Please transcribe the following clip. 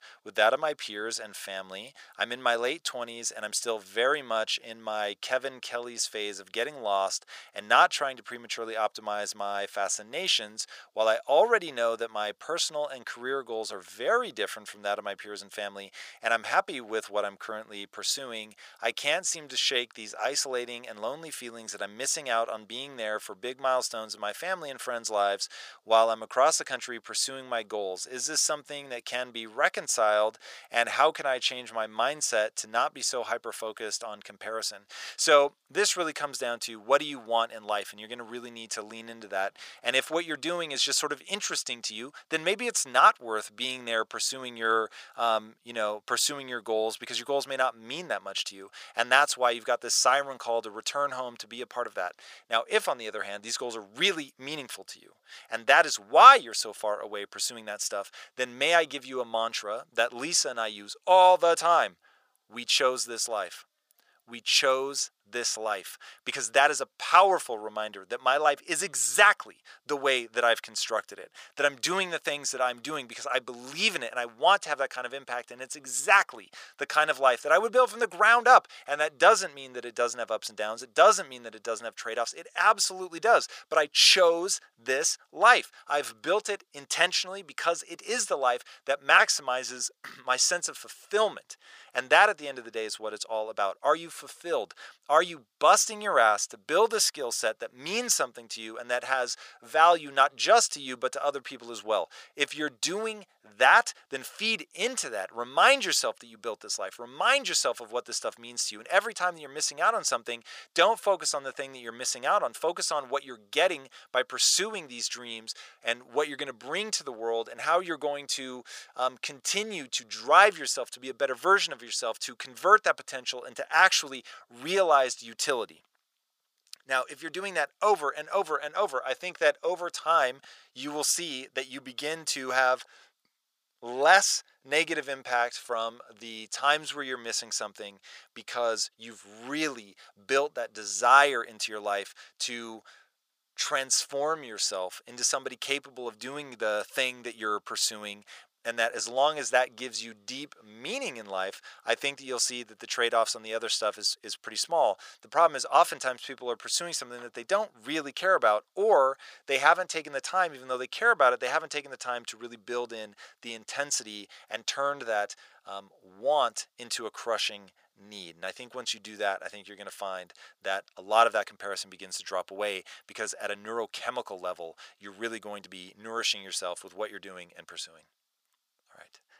with that of my peers and family. I'm in my late 20s and I'm still very much in my Kevin Kelly's phase of getting lost and not trying to prematurely optimize my fascinations. While I already know that my personal and career goals are very different from that of my peers and family, and I'm happy with what I'm currently pursuing, I can't seem to shake these isolating and lonely feelings that I'm missing out on being there for big milestones in my family and friends' lives while I'm across the country pursuing my goals is this something that can be reconciled and how can I change my mindset to not be so hyper focused on comparison so this really comes down to what do you want in life and you're gonna really need to lean into that and if what you're doing is just sort of interesting to you then maybe it's not worth being there pursuing your um, you know pursuing your goals because your goals may not mean that much to you and that's why you've got this siren call to return home to be a part of that now if on the other hand these goals are really meaningful to you and that is why you're so far away Pursuing that stuff, then may I give you a mantra that Lisa and I use all the time? We chose this life. We chose this. This life, because that is a powerful reminder that my life is exactly the way that I've constructed it, that I'm doing the things that I'm doing because I believe in it and I want to have that kind of impact. And it's exactly the kind of life that I would build from the ground up. And that doesn't mean that it doesn't have ups and downs, it doesn't mean that it doesn't have trade offs, it absolutely does. But I chose this life, I've built it intentionally because it is the life that maximizes my sense of fulfillment. And that at the end of the day is what it's all about. Are you fulfilled? Are you busting your ass to build a skill set that means something to you and that has value not just to you, but to other people as well? If you're doing that, then feed into that. Remind yourself that you built this life. Remind yourself of what this stuff means to you. And every time that you're missing out on something, don't focus on the thing that you're missing out on. Focus on what you're getting by pursuing these dreams and what you're going to bring to the world and how you're going to um, continue to drive yourself, to be a better version of yourself, to convert that potential and to actually realize. Utility. Now, if you're doing that over and over and over, I think that over time you will see that you begin to have less negative impact from the times where you're missing something because you've really built that desire into your life to transform yourself into somebody capable of doing the thing that you're pursuing. And that as long as that gives you deep meaning in life, I think that you'll see that the trade-offs on the other stuff is, is pretty small. The problem is oftentimes people are pursuing something that they don't really care about, or they haven't taken the time, even though they care about it, they haven't taken the time to really build in the intensity and turn that um, want into a crushing need. And I think once you do that, I think you're going to find that a lot of that comparison begins to drop away, because at a neurochemical level, you're really going to be nourishing yourself with what you're doing and pursuing. All right,